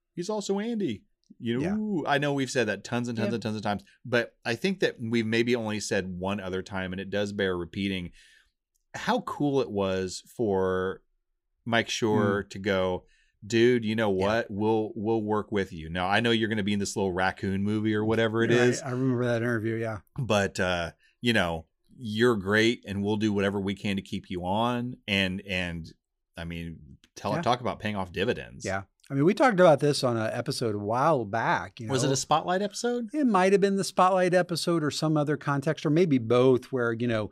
he's also Andy. You know, yeah. I know we've said that tons and tons yeah. and tons of times, but I think that we've maybe only said one other time, and it does bear repeating, how cool it was for Make sure mm. to go, dude, you know what yeah. we'll we'll work with you now. I know you're gonna be in this little raccoon movie or whatever it yeah, is. I, I remember that interview, yeah, but uh, you know, you're great, and we'll do whatever we can to keep you on and and I mean, tell yeah. talk about paying off dividends, yeah. I mean, we talked about this on an episode a while back. You know? Was it a spotlight episode? It might have been the spotlight episode, or some other context, or maybe both. Where you know,